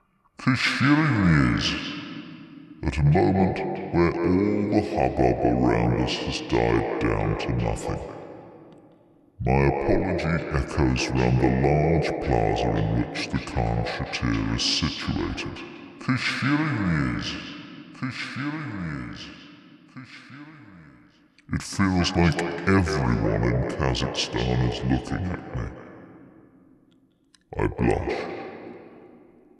Kshiriniz at a moment where all the hubbub around us has died down to nothing my apology echoes around the large plaza in which the khan shatir is situated. Kishiri news. Kishiri news. Kishiri news. it feels like everyone in kazakhstan is looking at me. i blush.